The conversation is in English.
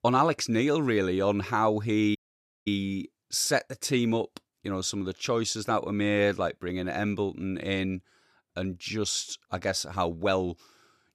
on Alex Neil, really, on how he set the team up. You know, some of the choices that were made, like bringing Embleton in, and just I guess how well.